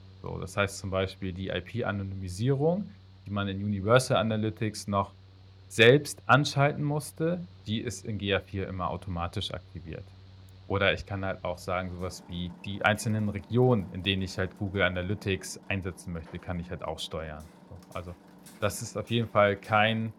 So, das heißt zum Beispiel die IP-Anonymisierung, die man in Universal Analytics noch selbst anschalten musste, die ist in GA4 immer automatisch aktiviert. Oder ich kann halt auch sagen sowas wie die einzelnen Regionen, in denen ich halt Google Analytics einsetzen möchte, kann ich halt auch steuern. So, also das ist auf jeden Fall kein